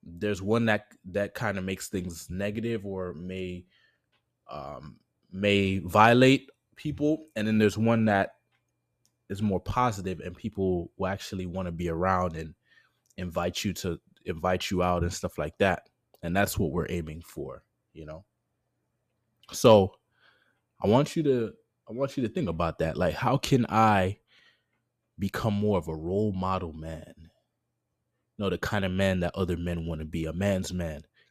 there's one that that kind of makes things negative or may um, may violate people and then there's one that is more positive and people will actually want to be around and invite you to invite you out and stuff like that and that's what we're aiming for you know so I want, you to, I want you to, think about that. Like, how can I become more of a role model man? You know, the kind of man that other men want to be—a man's man,